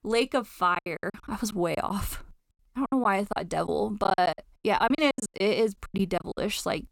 lake of fire i was way off I don't know why I thought devil, but yeah, I mean it is it is pretty devilish, like